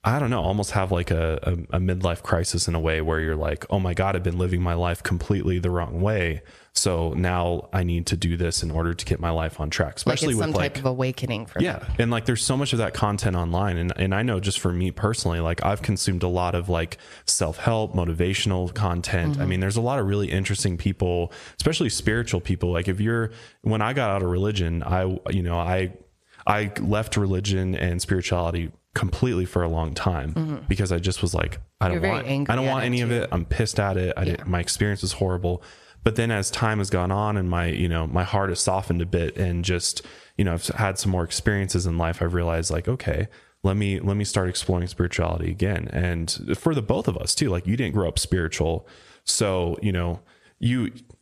I don't know. Almost have like a, a a midlife crisis in a way where you're like, oh my god, I've been living my life completely the wrong way. So now I need to do this in order to get my life on track. Especially like with some like, type of awakening. For yeah, me. and like there's so much of that content online, and and I know just for me personally, like I've consumed a lot of like self help motivational content. Mm-hmm. I mean, there's a lot of really interesting people, especially spiritual people. Like if you're when I got out of religion, I you know I I left religion and spirituality completely for a long time mm-hmm. because I just was like I don't want I don't want any too. of it I'm pissed at it I yeah. didn't my experience is horrible but then as time has gone on and my you know my heart has softened a bit and just you know I've had some more experiences in life I've realized like okay let me let me start exploring spirituality again and for the both of us too like you didn't grow up spiritual so you know you